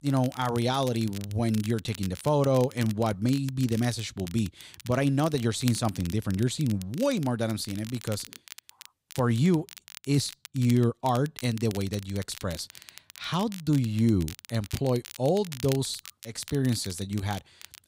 you know, a reality when you're taking the photo and what maybe the message will be. But I know that you're seeing something different. You're seeing way more than I'm seeing it because for you is your art and the way that you express. How do you employ all those experiences that you had,